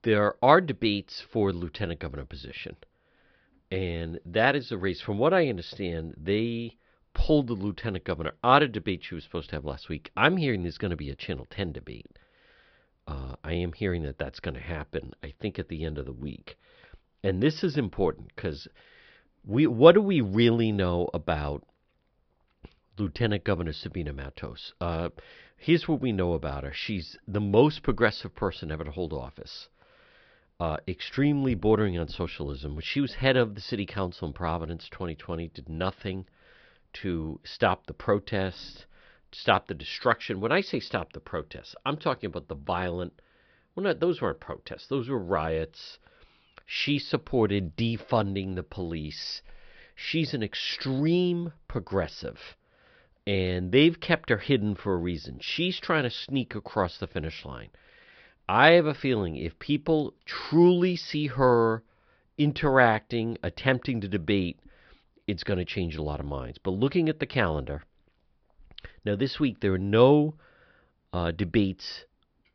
there are debates for lieutenant governor position. And that is a race, from what I understand, they pulled the lieutenant governor out of debate she was supposed to have last week. I'm hearing there's going to be a Channel 10 debate. Uh, I am hearing that that's going to happen, I think, at the end of the week. And this is important because what do we really know about Lieutenant Governor Sabina Matos? Uh, here's what we know about her. She's the most progressive person ever to hold office. Uh, extremely bordering on socialism. She was head of the city council in Providence, 2020. Did nothing to stop the protests, stop the destruction. When I say stop the protests, I'm talking about the violent. Well, not those weren't protests; those were riots. She supported defunding the police. She's an extreme progressive, and they've kept her hidden for a reason. She's trying to sneak across the finish line. I have a feeling if people truly see her interacting, attempting to debate, it's going to change a lot of minds. But looking at the calendar, now this week there are no uh, debates